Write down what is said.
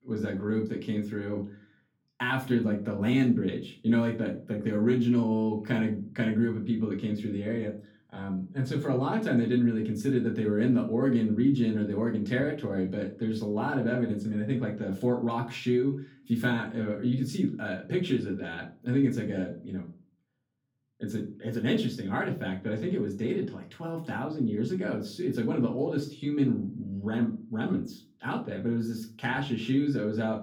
was that group that came through after like the land bridge, you know, like the, like the original kind of, kind of group of people that came through the area. Um, and so for a long time, they didn't really consider that they were in the Oregon region or the Oregon territory, but there's a lot of evidence. I mean, I think like the Fort Rock shoe, if you found, you can see uh, pictures of that. I think it's like a, you know, it's, a, it's an interesting artifact, but I think it was dated to like 12,000 years ago. It's, it's like one of the oldest human rem, remnants out there. But it was this cache of shoes that was out